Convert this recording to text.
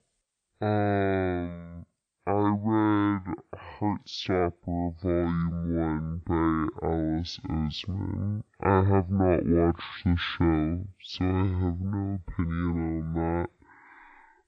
um i read heartstopper volume one by alice osman i have not watched the show so i have no opinion on that